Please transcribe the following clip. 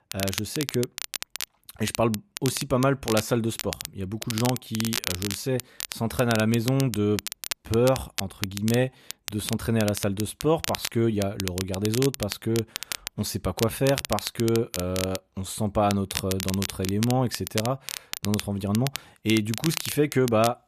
je sais que et je parle aussi pas mal pour la salle de sport. Il y a beaucoup de gens qui, je le sais, s'entraînent à la maison de peur, entre guillemets, de s'entraîner à la salle de sport parce qu'il y a le regard des autres, parce qu'on ne sait pas quoi faire, parce que euh, on se sent pas à notre, dans notre élément, etc., dans notre environnement. Et du coup, ce qui fait que bah,